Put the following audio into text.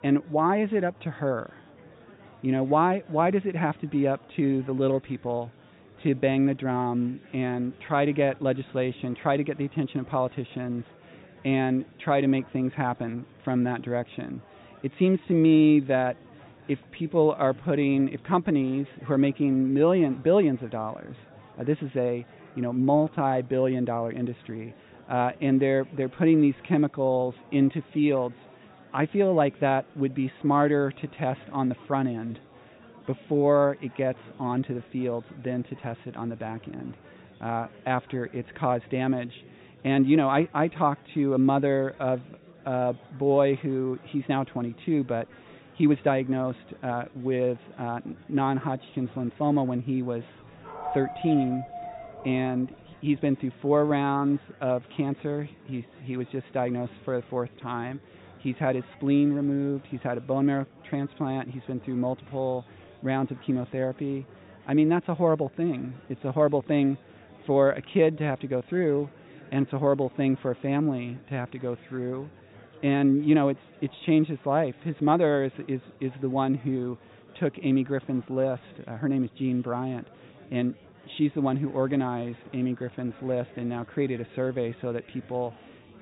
and why is it up to her you know why why does it have to be up to the little people to bang the drum and try to get legislation try to get the attention of politicians and try to make things happen from that direction it seems to me that if people are putting, if companies who are making million billions of dollars, uh, this is a you know multi billion dollar industry, uh, and they're they're putting these chemicals into fields, I feel like that would be smarter to test on the front end, before it gets onto the fields, than to test it on the back end uh, after it's caused damage, and you know I, I talked to a mother of a boy who he's now twenty two but. He was diagnosed uh, with uh, non Hodgkin's lymphoma when he was 13, and he's been through four rounds of cancer. He's, he was just diagnosed for the fourth time. He's had his spleen removed, he's had a bone marrow transplant, he's been through multiple rounds of chemotherapy. I mean, that's a horrible thing. It's a horrible thing for a kid to have to go through, and it's a horrible thing for a family to have to go through. And, you know, it's, it's changed his life. His mother is, is, is the one who took Amy Griffin's list. Uh, her name is Jean Bryant, and she's the one who organized Amy Griffin's list and now created a survey so that people